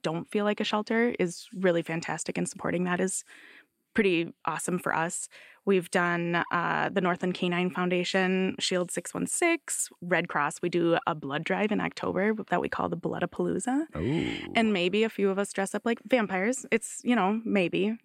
don't feel like a shelter is really fantastic and supporting that is pretty awesome for us we've done uh, the northland canine foundation shield 616 red cross we do a blood drive in october that we call the blood of palooza and maybe a few of us dress up like vampires it's you know maybe